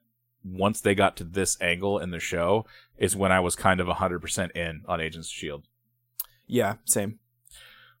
once they got to this angle in the show is when i was kind of 100% in on agents of shield yeah same